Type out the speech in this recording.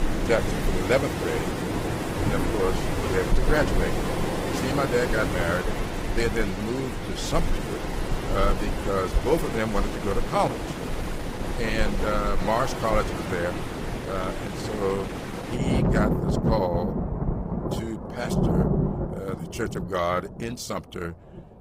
to Jackson for the 11th grade and, of course, was able to graduate. She and my dad got married. They then moved to Sumter uh, because both of them wanted to go to college. Mm-hmm. And uh, Mars College was there. Uh, and so he got this call to pastor uh, the Church of God in Sumter.